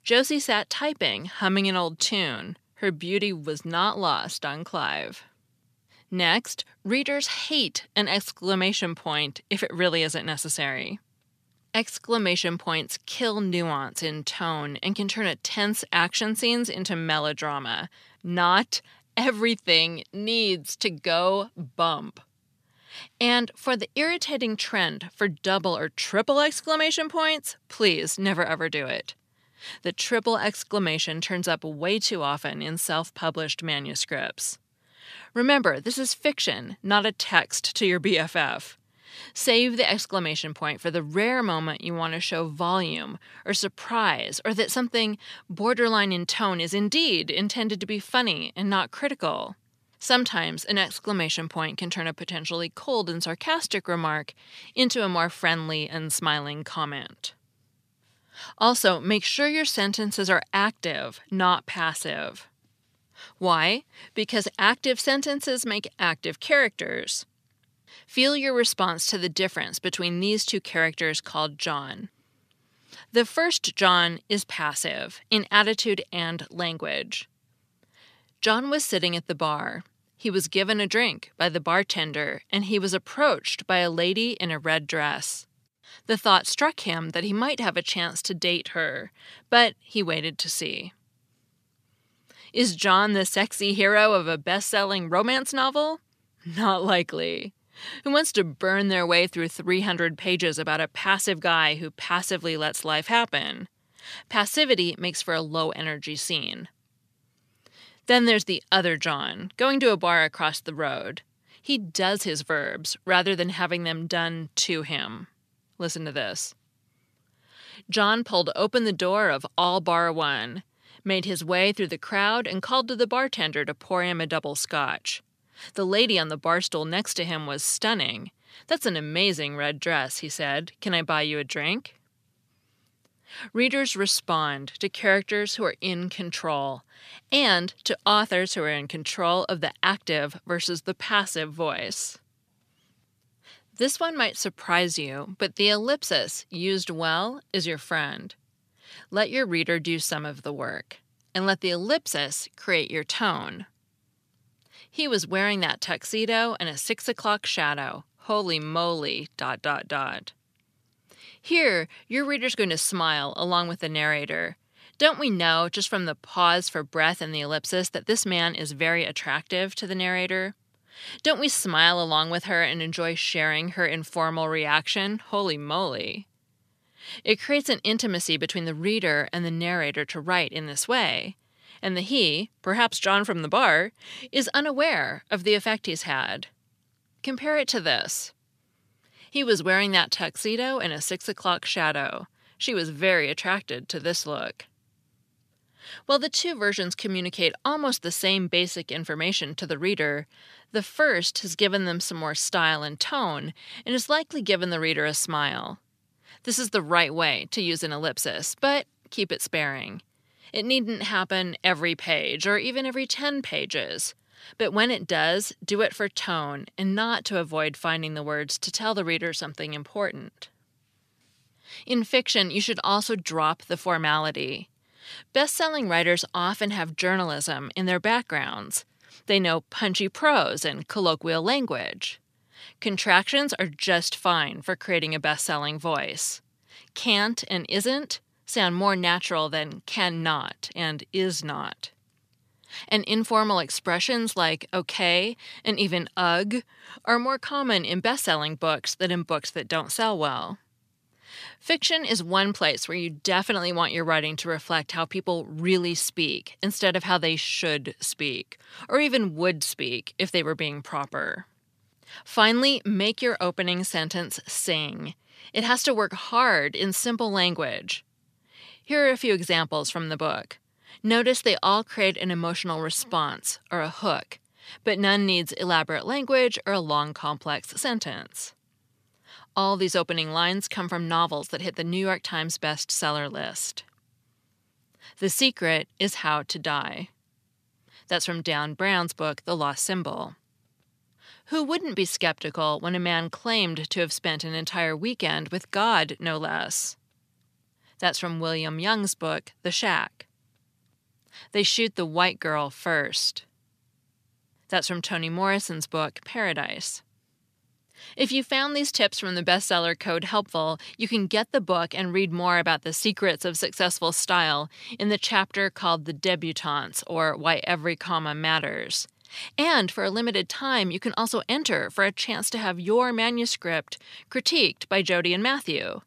Josie sat typing, humming an old tune. Her beauty was not lost on Clive. Next, readers hate an exclamation point if it really isn't necessary. Exclamation points kill nuance in tone and can turn intense action scenes into melodrama. Not everything needs to go bump. And for the irritating trend for double or triple exclamation points, please never ever do it. The triple exclamation turns up way too often in self published manuscripts. Remember, this is fiction, not a text to your BFF. Save the exclamation point for the rare moment you want to show volume or surprise or that something borderline in tone is indeed intended to be funny and not critical. Sometimes an exclamation point can turn a potentially cold and sarcastic remark into a more friendly and smiling comment. Also, make sure your sentences are active, not passive. Why? Because active sentences make active characters. Feel your response to the difference between these two characters called John. The first John is passive in attitude and language. John was sitting at the bar. He was given a drink by the bartender and he was approached by a lady in a red dress. The thought struck him that he might have a chance to date her, but he waited to see. Is John the sexy hero of a best selling romance novel? Not likely. Who wants to burn their way through three hundred pages about a passive guy who passively lets life happen? Passivity makes for a low energy scene. Then there's the other John going to a bar across the road. He does his verbs rather than having them done to him. Listen to this. John pulled open the door of All Bar One, made his way through the crowd, and called to the bartender to pour him a double scotch. The lady on the bar stool next to him was stunning. That's an amazing red dress, he said. Can I buy you a drink? Readers respond to characters who are in control, and to authors who are in control of the active versus the passive voice. This one might surprise you, but the ellipsis used well is your friend. Let your reader do some of the work. And let the ellipsis create your tone. He was wearing that tuxedo and a six o'clock shadow. Holy moly, dot dot dot. Here, your reader's going to smile along with the narrator. Don't we know just from the pause for breath in the ellipsis that this man is very attractive to the narrator? don't we smile along with her and enjoy sharing her informal reaction holy moly it creates an intimacy between the reader and the narrator to write in this way and the he perhaps john from the bar is unaware of the effect he's had. compare it to this he was wearing that tuxedo in a six o'clock shadow she was very attracted to this look while the two versions communicate almost the same basic information to the reader the first has given them some more style and tone and has likely given the reader a smile. this is the right way to use an ellipsis but keep it sparing it needn't happen every page or even every ten pages but when it does do it for tone and not to avoid finding the words to tell the reader something important in fiction you should also drop the formality best selling writers often have journalism in their backgrounds. they know punchy prose and colloquial language contractions are just fine for creating a best selling voice can't and isn't sound more natural than cannot and is not and informal expressions like okay and even ugh are more common in best selling books than in books that don't sell well. Fiction is one place where you definitely want your writing to reflect how people really speak instead of how they should speak, or even would speak if they were being proper. Finally, make your opening sentence sing. It has to work hard in simple language. Here are a few examples from the book. Notice they all create an emotional response or a hook, but none needs elaborate language or a long, complex sentence. All these opening lines come from novels that hit the New York Times bestseller list. The Secret is How to Die. That's from Dan Brown's book, The Lost Symbol. Who wouldn't be skeptical when a man claimed to have spent an entire weekend with God, no less? That's from William Young's book, The Shack. They Shoot the White Girl First. That's from Toni Morrison's book, Paradise. If you found these tips from the bestseller code helpful, you can get the book and read more about the secrets of successful style in the chapter called "The Debutantes" or "Why Every Comma Matters." And for a limited time, you can also enter for a chance to have your manuscript critiqued by Jody and Matthew.